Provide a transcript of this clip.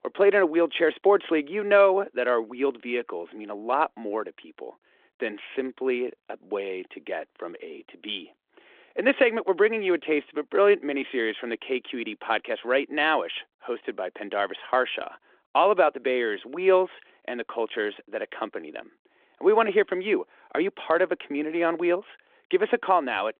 or played in a wheelchair sports league, you know that our wheeled vehicles mean a lot more to people than simply a way to get from A to B in this segment we're bringing you a taste of a brilliant miniseries from the kqed podcast right nowish hosted by pendarvis harshaw all about the bayer's wheels and the cultures that accompany them and we want to hear from you are you part of a community on wheels give us a call now at